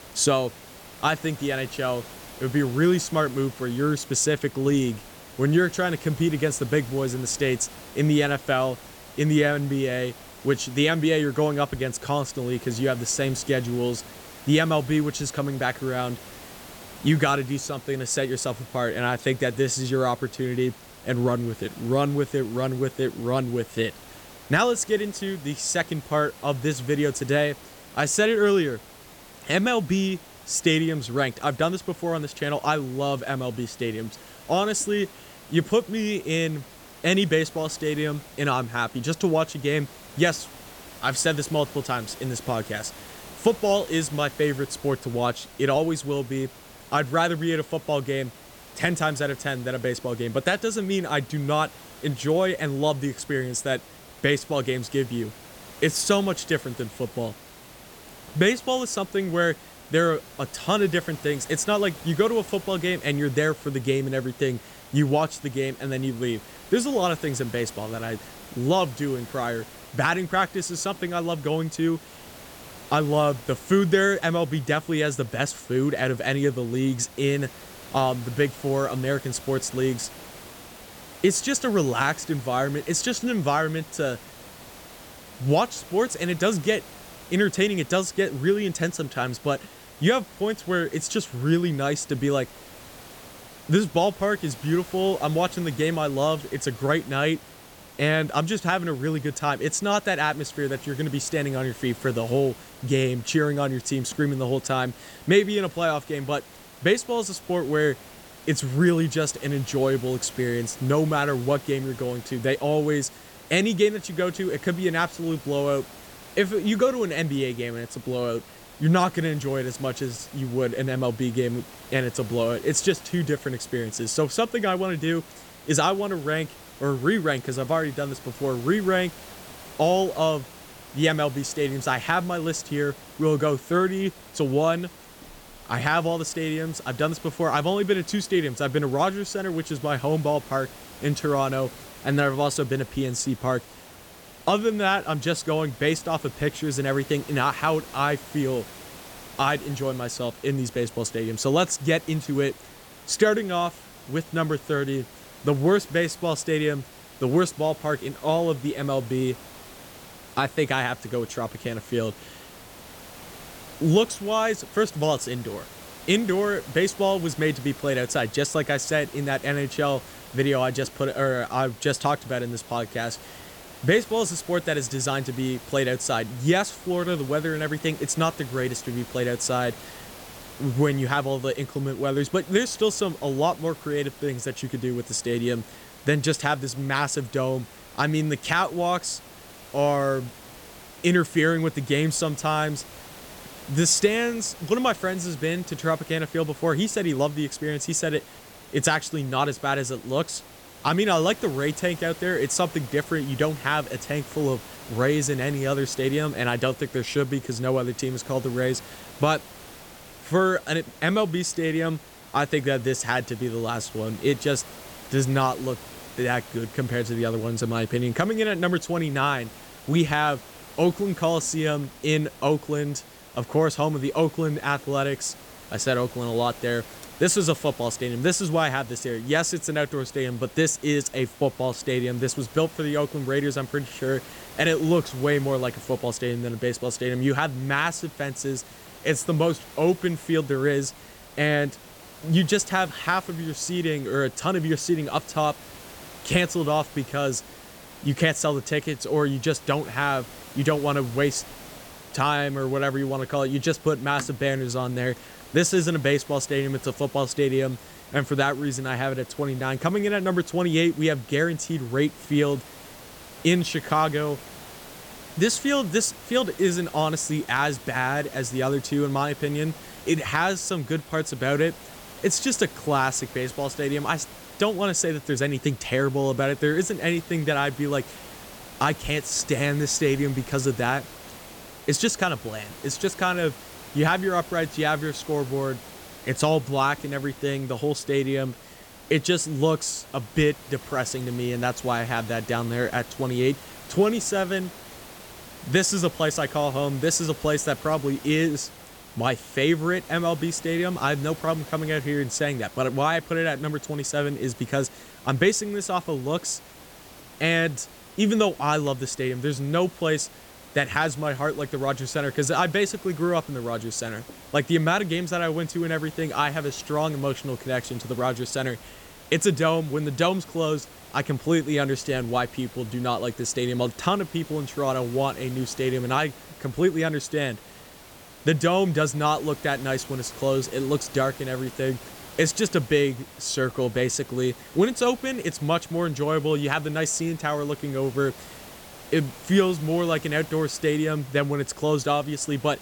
So I think the NHL, it would be a really smart move for your specific league when you're trying to compete against the big boys in the States in the NFL, in the NBA, which the NBA you're going up against constantly because you have the same schedules, the MLB, which is coming back around you got to do something to set yourself apart and i think that this is your opportunity and run with it run with it run with it run with it now let's get into the second part of this video today i said it earlier mlb stadiums ranked i've done this before on this channel i love mlb stadiums honestly you put me in any baseball stadium and i'm happy just to watch a game yes i've said this multiple times in this podcast football is my favorite sport to watch it always will be I'd rather be at a football game 10 times out of 10 than a baseball game. But that doesn't mean I do not enjoy and love the experience that baseball games give you. It's so much different than football. Baseball is something where there are a ton of different things. It's not like you go to a football game and you're there for the game and everything. You watch the game and then you leave. There's a lot of things in baseball that I love doing prior. Batting practice is something I love going to i love the food there mlb definitely has the best food out of any of the leagues in um, the big four american sports leagues it's just a relaxed environment it's just an environment to watch sports and it does get entertaining it does get really intense sometimes but you have points where it's just really nice to be like this ballpark is beautiful i'm watching the game i love it's a great night and I'm just having a really good time. It's not that atmosphere that you're going to be standing on your feet for the whole game, cheering on your team, screaming the whole time, maybe in a playoff game. But baseball is a sport where it's really just an enjoyable experience, no matter what game you're going to. They always, any game that you go to, it could be an absolute blowout. If you go to an NBA game and it's a blowout, you're not going to enjoy it as much as you would an MLB game and it's a blowout. It's just two different experiences. So something I want to do is I want to rank. Or re-rank because I've already done this before. Re-rank all of the MLB stadiums. I have my list here. We will go thirty to one. I have all the stadiums. I've done this before. I've only been to two stadiums. I've been to Rogers Center, which is my home park in Toronto, and then I've also been to PNC Park. Other than that, I'm just going based off of pictures and everything, and how I feel I'd enjoy myself in these baseball stadiums. So let's get into it. Starting off with number thirty. The worst baseball stadium, the worst ballpark in all of the MLB. I think I have to go with Tropicana Field. Looks-wise, first of all, it's indoor. Indoor baseball was made to be played outside. Just like I said in that NHL video I just put or I just talked about in this podcast. Baseball is a sport that is designed to be played outside. Yes, Florida, the weather and everything, it's not the greatest to be played outside. When you have all the inclement weathers, but there's still some a lot more creative things that you could do with the stadium than just have this massive dome. I mean, the catwalks are interfering with the game sometimes. The stands. One of my friends has been to Tropicana Field before. He said he loved the experience. He said it. It's actually not as bad as it looks. I mean, I like the Ray Tank out there. It's something different. You don't have a tank full of Rays in any other stadium, and I don't think there should be because no other team is called the Rays. But for an MLB stadium, I think that this had to be the last one. It just does not look that good compared to the other ones, in my opinion. Coming in at number 29, we have Oakland Coliseum in Oakland. Of course, home of the Oakland Athletics. I said Oakland a lot there. This is a football stadium. This is why I have this here. Yes, it's an outdoor stadium, but this is a football stadium. This was built for the Oakland Raiders, I'm pretty sure. And it looks way more like a football stadium than a baseball stadium. You have massive fences. It's the most open field there is. And you just have half of your seating or a ton of your seating up top canceled off because you can't sell the tickets or you just don't have, you don't want to waste time or whatever you want to call it. You just put massive banners on there. This isn't a baseball stadium, it's a football stadium. And for that reason, I have it at 29. Coming in at number 28, we have Guaranteed Rate Field in Chicago. This field this field isn't honestly as bad as the other two in my opinion it has some good parts about it it's just a classic baseball stadium I don't want to say that there's anything terrible about it there isn't anything that I'd be like I can't stand this stadium because of that it's just kind of bland it's just kind of you have your uprights you have your scoreboard it's all black and everything the whole stadium it just looks a bit depressing to me and that's why I have that down there at 28 27. This is a place I call home. This is a place that probably is my favorite MLB stadium. I have no problem coming out here and saying that. But why I put it at number 27 is because I'm basing this off of looks. And even though I love the stadium, there's no place that has my heart like the Rogers Center because I basically grew up in the Rogers Center. Like the amount of games that I went to and everything, I have a strong emotional connection to the Rogers Center. It's a dome. When the dome's closed, I completely understand why people do not like this stadium. A ton of people in Toronto want a new stadium, and I completely understand. The dome does not look that nice when it's closed. It looks dark and everything. It's just a big circle, basically. When it's open, it's much more enjoyable. You have the nice scene tower looking over. It feels more like an outdoor stadium than when it's closed, obviously. But